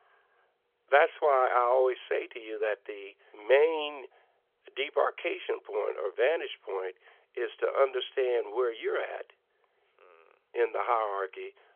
that's why I always say to you that the main debarkation point or vantage point is to understand where you're at mm. in the hierarchy